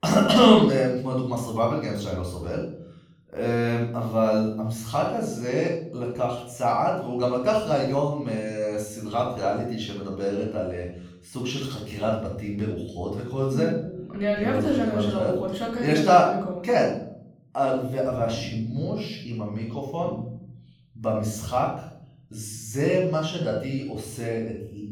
לדוגמא סרוואבל גיימס שאני לא סובל, אה, אבל המשחק הזה לקח צעד והוא גם לקח רעיון מסדרת ריאליטי שמדברת על סוג של חקירת בתים ברוחות וכל זה, או, אני, אני אוהב, אוהב את, את, את של, אני של הרוחות אפשר את אני אני מ- מ- כן מ- והשימוש מ- מ- עם המיקרופון. מ- במשחק זה מה שדעתי עושה את,